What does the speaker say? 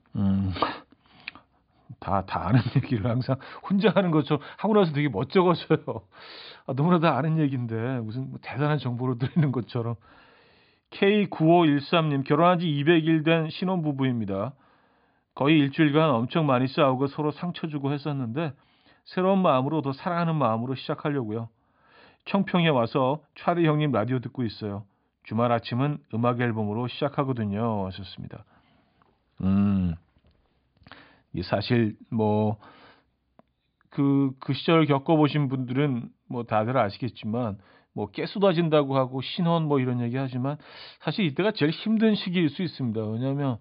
음. 다, 다 아는 얘기를 항상 혼자 하는 것처럼 하고 나서 되게 멋져져요 아, 너무나 다 아는 얘기인데 무슨 뭐 대단한 정보로 드리는 것처럼. K9513님. 결혼한 지 200일 된 신혼부부입니다. 거의 일주일간 엄청 많이 싸우고 서로 상처 주고 했었는데 새로운 마음으로 더 사랑하는 마음으로 시작하려고요. 청평에 와서 차대형님 라디오 듣고 있어요. 주말 아침은 음악 앨범으로 시작하거든요 하셨습니다. 음... 사실 뭐그그 시절을 겪어보신 분들은 뭐 다들 아시겠지만 뭐 깨소다진다고 하고 신혼 뭐 이런 얘기하지만 사실 이때가 제일 힘든 시기일 수 있습니다 왜냐하면